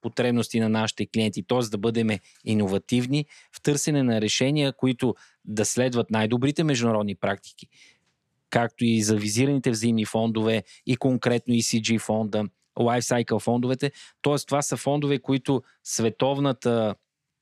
на нашите клиенти. Тоест да бъдем иновативни в търсене на решения, които да следват най-добрите международни практики, както и за визираните взаимни фондове и конкретно ECG и фонда, Lifecycle фондовете. Тоест това са фондове, които световната,